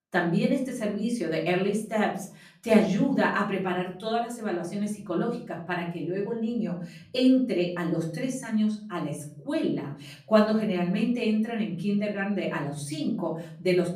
También este servicio de Early Steps te ayuda a preparar todas las evaluaciones psicológicas para que luego el niño entre a los tres años a la escuela. Cuando generalmente entran en kindergarten de a los cinco, de los